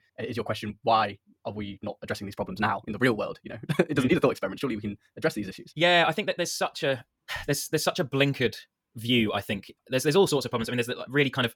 is your question why are we not addressing these problems now in the real world you know it doesn't need a thought experiment surely we can address these issues yeah i think that there's such a there's there's such a blinkered view i think there's there's all sorts of problems i mean there's the like, really kind of